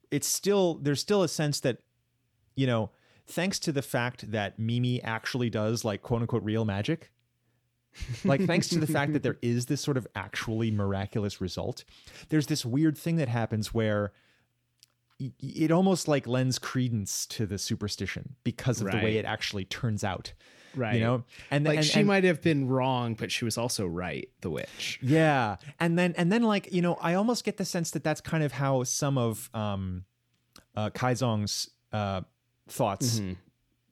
It's still there's still a sense that you know thanks to the fact that Mimi actually does like quote unquote real magic, like thanks to the fact that there is this sort of actually miraculous result, there's this weird thing that happens where y- it almost like lends credence to the superstition because of right. the way it actually turns out. Right. You know, and then like she might've been wrong, but she was also right. The witch. Yeah. And then, and then like, you know, I almost get the sense that that's kind of how some of, um, uh, Kaizong's, uh, thoughts mm-hmm.